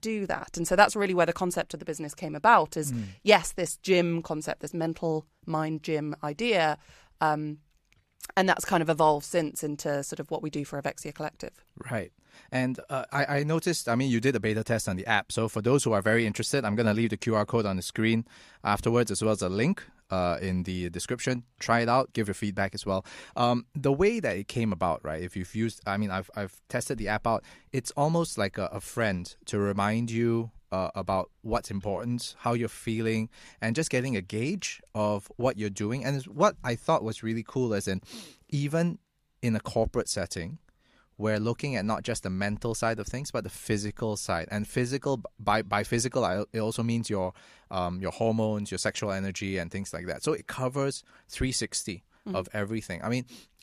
do that and so that 's really where the concept of the business came about is mm. yes, this gym concept, this mental mind gym idea um. And that's kind of evolved since into sort of what we do for Avexia Collective. Right. And uh, I, I noticed, I mean, you did a beta test on the app. So for those who are very interested, I'm going to leave the QR code on the screen afterwards, as well as a link uh, in the description. Try it out, give your feedback as well. Um, the way that it came about, right, if you've used, I mean, I've, I've tested the app out, it's almost like a, a friend to remind you. Uh, about what's important, how you're feeling, and just getting a gauge of what you're doing. And what I thought was really cool is that even in a corporate setting, we're looking at not just the mental side of things, but the physical side. And physical by by physical, I, it also means your um, your hormones, your sexual energy, and things like that. So it covers three hundred and sixty mm-hmm. of everything. I mean,